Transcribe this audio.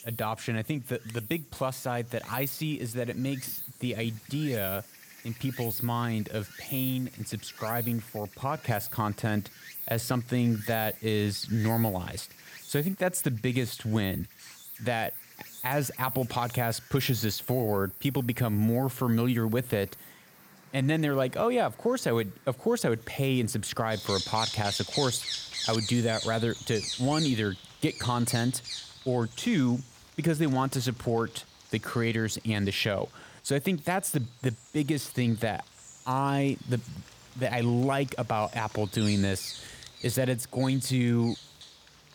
adoption. I think the the big plus side that I see is that it makes the idea in people's mind of paying and subscribing for podcast content as something that is normalized. So I think that's the biggest win that as Apple Podcasts pushes this forward, people become more familiar with it and then they're like, "Oh yeah, of course I would of course I would pay and subscribe for a podcast, of course. I would do that rather to one either get content or two because they want to support the creators and the show. So I think that's the the biggest thing that I the that I like about Apple doing this is that it's going to